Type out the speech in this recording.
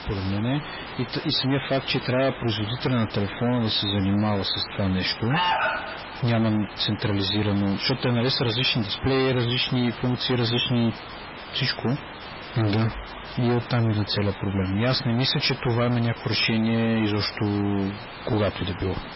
мен. И, та, и самия факт, че трябва производителя на телефона да се занимава с това нещо. Няма централизирано, защото те нали са различни дисплеи, различни функции, различни всичко. Да. И оттам и е да целя проблем. И аз не мисля, че това има някакво решение изобщо когато и да било.